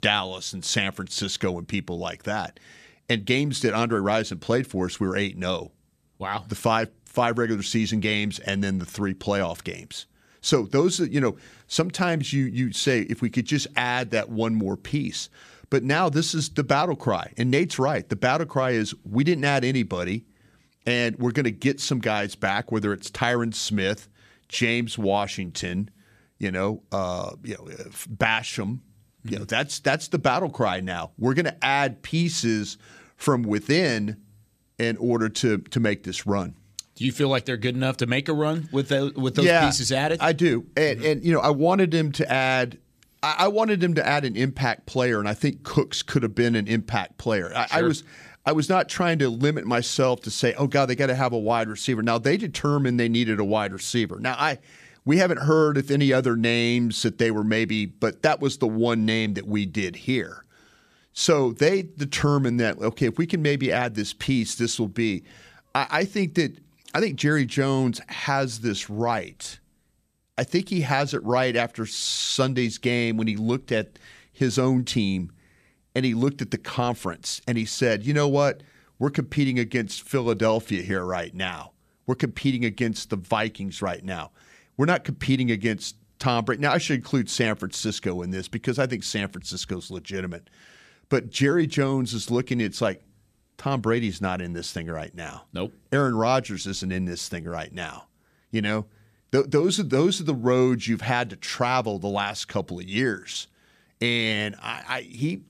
Dallas and San Francisco and people like that. And games that Andre Rison played for us, we were 8-0. Wow. The five, five regular season games and then the three playoff games. So those you know sometimes you you say if we could just add that one more piece, but now this is the battle cry. And Nate's right. the battle cry is we didn't add anybody and we're gonna get some guys back, whether it's Tyron Smith, James Washington, you know, uh, you know Basham, mm-hmm. you know that's that's the battle cry now. We're gonna add pieces from within in order to to make this run. Do you feel like they're good enough to make a run with those, with those yeah, pieces added? I do, and, mm-hmm. and you know, I wanted them to add, I wanted them to add an impact player, and I think Cooks could have been an impact player. Sure. I, I was, I was not trying to limit myself to say, oh god, they got to have a wide receiver. Now they determined they needed a wide receiver. Now I, we haven't heard if any other names that they were maybe, but that was the one name that we did hear. So they determined that okay, if we can maybe add this piece, this will be. I, I think that. I think Jerry Jones has this right. I think he has it right after Sunday's game when he looked at his own team and he looked at the conference and he said, "You know what? We're competing against Philadelphia here right now. We're competing against the Vikings right now. We're not competing against Tom Brady." Now I should include San Francisco in this because I think San Francisco's legitimate. But Jerry Jones is looking it's like Tom Brady's not in this thing right now. Nope. Aaron Rodgers isn't in this thing right now. You know, th- those are those are the roads you've had to travel the last couple of years, and I, I, he